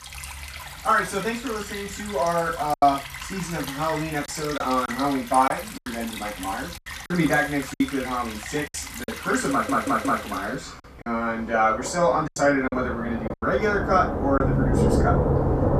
right, so thanks for listening to our uh, season of Halloween episode on Halloween Five: The Revenge of Michael Myers. We're gonna be back next week with Halloween Six: The Curse of Michael Myers, and uh, we're still undecided on whether we're gonna do the regular cut or the producer's cut.